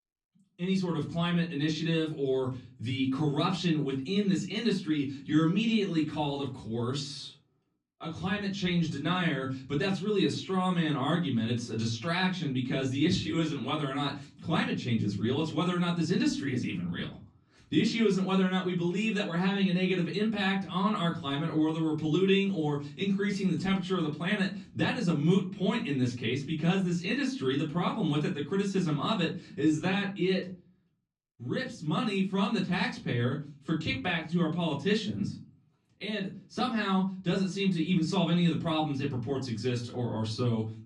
any sort of climate initiative or the corruption within this industry, you're immediately called, of course. A climate change denier, but that's really a straw man argument. It's a distraction because the issue isn't whether or not climate change is real, it's whether or not this industry is even real. The issue isn't whether or not we believe that we're having a negative impact on our climate or whether we're polluting or increasing the temperature of the planet. That is a moot point in this case because this industry, the problem with it, the criticism of it, is that it rips money from the taxpayer for kickback to our politicians. And somehow doesn't seem to even solve any of the problems it purports exist or are so